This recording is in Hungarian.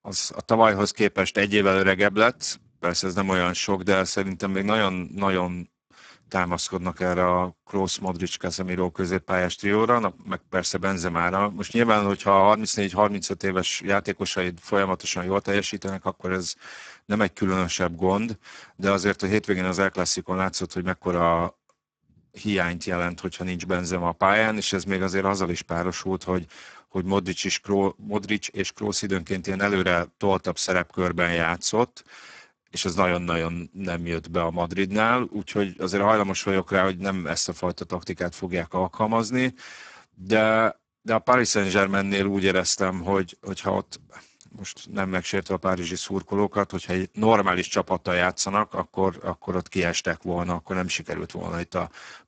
az a tavalyhoz képest egy évvel öregebb lett. Persze ez nem olyan sok, de szerintem még nagyon-nagyon támaszkodnak erre a Kross Modric Casemiro középpályás trióra, na, meg persze Benzemára. Most nyilván, hogyha a 34-35 éves játékosaid folyamatosan jól teljesítenek, akkor ez nem egy különösebb gond, de azért a hétvégén az El látszott, hogy mekkora hiányt jelent, hogyha nincs Benzema a pályán, és ez még azért azzal is párosult, hogy, hogy Modric, is Modric és Kroos időnként ilyen előre toltabb szerepkörben játszott, és ez nagyon-nagyon nem jött be a Madridnál, úgyhogy azért hajlamos vagyok rá, hogy nem ezt a fajta taktikát fogják alkalmazni, de, de a Paris saint germain úgy éreztem, hogy ha ott most nem megsértve a párizsi szurkolókat, hogyha egy normális csapattal játszanak, akkor, akkor ott kiestek volna, akkor nem sikerült volna itt a